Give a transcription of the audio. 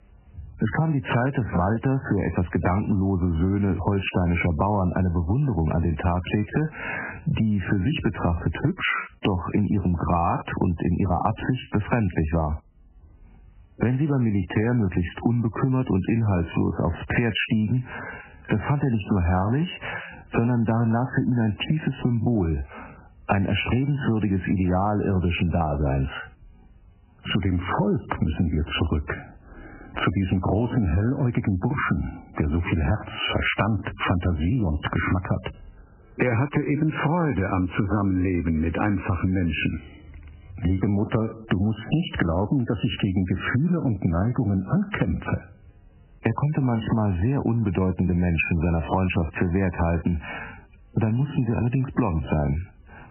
Es kam die Zeit, dass Walter für etwas gedankenlose Söhne holsteinischer Bauern eine Bewunderung an den Tag legte, die für sich betrachtet hübsch, doch in ihrem Grad und in ihrer Absicht befremdlich war. Wenn sie beim Militär möglichst unbekümmert und inhaltslos aufs Pferd stiegen, das fand er nicht nur herrlich, sondern darin lag für ihn ein tiefes Symbol, ein erstrebenswürdiges Ideal irdischen Daseins. Zu dem Volk müssen wir zurück. Zu diesem großen, helläugigen Burschen, der so viel Herz, Verstand, Fantasie und Geschmack hat. Er hatte eben Freude am Zusammenleben mit einfachen Menschen. Liebe Mutter, du musst nicht glauben, dass ich gegen Gefühle und Neigungen ankämpfe. Er konnte manchmal sehr unbedeutende Menschen seiner Freundschaft für wert halten. Dann mussten sie allerdings blond sein